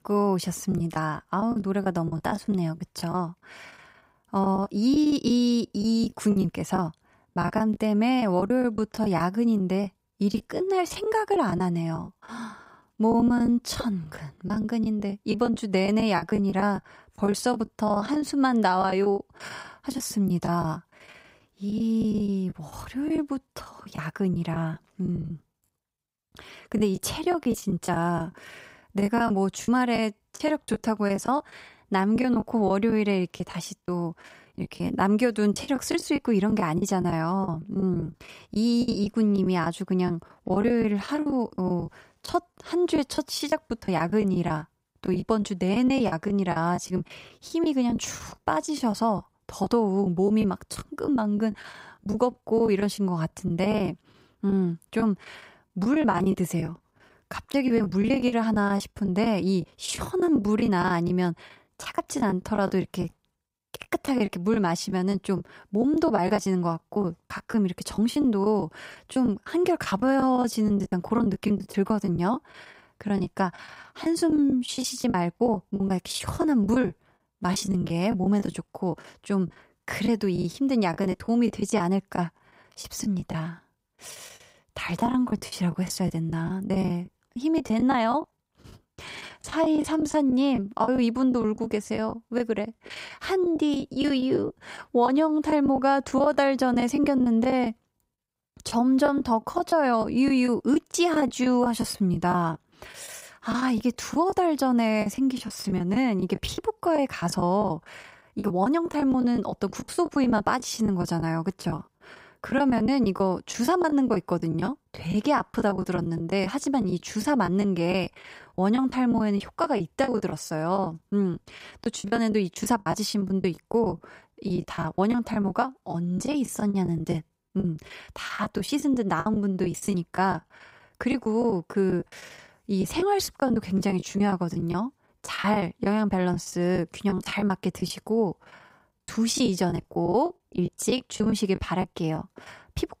오셨습니다 아우 노래가 너무 따숩네요 그쵸 어, 2229님께서 마감 때문에 월요일부터 야근인데 일이 끝날 생각을 안 하네요 몸은 천근 만근인데 이번 주 내내 야근이라 벌써부터 한숨만 나와요 하셨습니다. 이 월요일부터 야근이라. 음. 근데 이 체력이 진짜 내가 뭐 주말에 체력 좋다고 해서 남겨 놓고 월요일에 이렇게 다시 또 이렇게 남겨 둔 체력 쓸수 있고 이런 게 아니잖아요. 음. 이이구 님이 아주 그냥 월요일 하루 어첫한 주에 첫 시작부터 야근이라. 또 이번 주 내내 야근이라. 지금 힘이 그냥 쭉 빠지셔서 더더욱 몸이 막 천근만근 무겁고 이러신 것 같은데, 음, 좀물 많이 드세요. 갑자기 왜물 얘기를 하나 싶은데, 이 시원한 물이나 아니면 차갑진 않더라도 이렇게 깨끗하게 이렇게 물 마시면은 좀 몸도 맑아지는 것 같고, 가끔 이렇게 정신도 좀 한결 가벼워지는 듯한 그런 느낌도 들거든요. 그러니까 한숨 쉬시지 말고 뭔가 이렇게 시원한 물, 마시는 게 몸에도 좋고, 좀, 그래도 이 힘든 야근에 도움이 되지 않을까 싶습니다. 달달한 걸 드시라고 했어야 됐나? 네. 힘이 됐나요? 4234님, 아유, 이분도 울고 계세요. 왜 그래? 한디, 유유, 원형 탈모가 두어 달 전에 생겼는데, 점점 더 커져요. 유유, 으찌하쥬? 하셨습니다. 아, 이게 두어 달 전에 생기셨으면은, 이게 피부과에 가서, 이거 원형탈모는 어떤 국소부위만 빠지시는 거잖아요. 그쵸? 그러면은 이거 주사 맞는 거 있거든요. 되게 아프다고 들었는데, 하지만 이 주사 맞는 게 원형탈모에는 효과가 있다고 들었어요. 음, 또 주변에도 이 주사 맞으신 분도 있고, 이다 원형탈모가 언제 있었냐는 듯, 음, 다또 씻은 듯 나은 분도 있으니까, 그리고 그, 이 생활 습관도 굉장히 중요하거든요. 잘 영양 밸런스 균형 잘 맞게 드시고, 2시 이전에 꼭 일찍 주무시길 바랄게요.